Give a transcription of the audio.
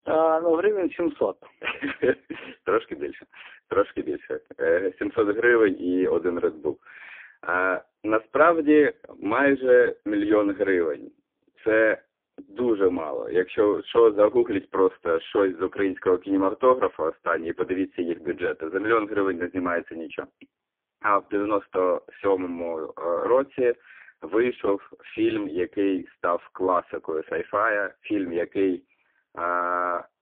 Ну, гривень 700. Трошки більше. Трошки більше. 700 гривень і один Red А, Насправді, майже мільйон гривень. Це Дуже мало. Якщо що загугліть просто щось з українського кінематографа, останє, подивіться їх бюджети, за мільйон гривень не знімається нічого. А в 97-му році вийшов фільм, який став класикою Сайфая, фільм, який. А...